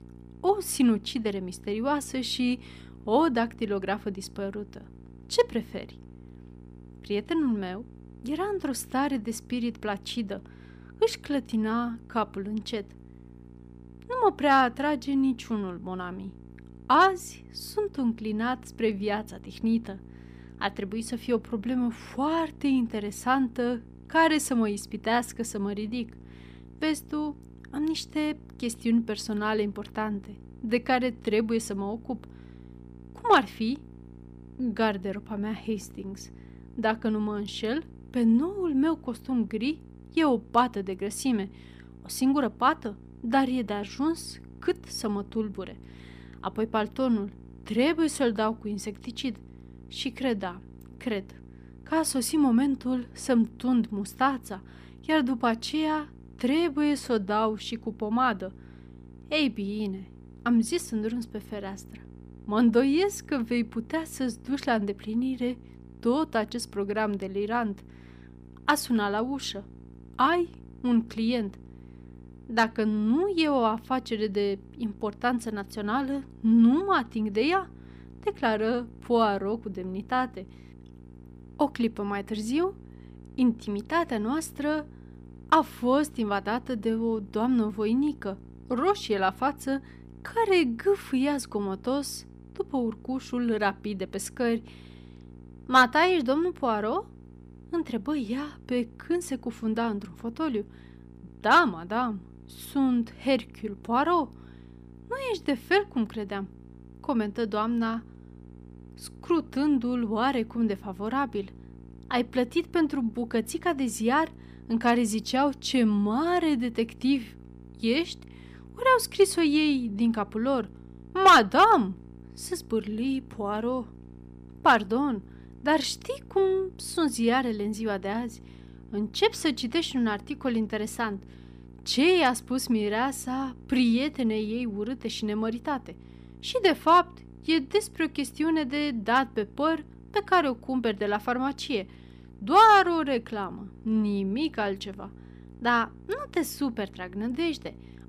O sinucidere misterioasă și o dactilografă dispărută. Ce preferi? Prietenul meu era într-o stare de spirit placidă, își clătina capul încet. Nu mă prea atrage niciunul, monami. Azi sunt înclinat spre viața tehnită. Ar trebui să fie o problemă foarte interesantă care să mă ispitească să mă ridic. Vezi tu, am niște chestiuni personale importante de care trebuie să mă ocup. Cum ar fi garderopa mea Hastings? Dacă nu mă înșel, pe noul meu costum gri e o pată de grăsime. O singură pată, dar e de ajuns cât să mă tulbure. Apoi paltonul. Trebuie să-l dau cu insecticid. Și creda, cred, ca da, cred, a sosit momentul să-mi tund mustața, iar după aceea Trebuie să o dau și cu pomadă. Ei bine, am zis înrâns pe fereastră. Mă îndoiesc că vei putea să-ți duci la îndeplinire tot acest program delirant. A sunat la ușă. Ai un client. Dacă nu e o afacere de importanță națională, nu mă ating de ea, declară Poirot cu demnitate. O clipă mai târziu, intimitatea noastră a fost invadată de o doamnă voinică, roșie la față, care gâfâia zgomotos după urcușul rapid de pe scări. Mata, ești domnul Poirot?" întrebă ea pe când se cufunda într-un fotoliu. Da, madam, sunt Hercule Poirot. Nu ești de fel cum credeam," comentă doamna, scrutându-l oarecum de favorabil. Ai plătit pentru bucățica de ziar?" în care ziceau ce mare detectiv ești, ori au scris-o ei din capul lor. Madam! Să zbârli poaro. Pardon, dar știi cum sunt ziarele în ziua de azi? Încep să citești un articol interesant. Ce i-a spus Mireasa prietenei ei urâte și nemăritate? Și de fapt e despre o chestiune de dat pe păr pe care o cumperi de la farmacie. Doar o reclamă, nimic altceva. Dar nu te super trag